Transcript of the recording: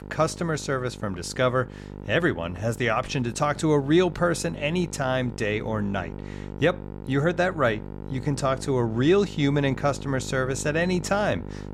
customer service from Discover, everyone has the option to talk to a real person anytime, day or night. Yep, you heard that right. You can talk to a real human in customer service at any time.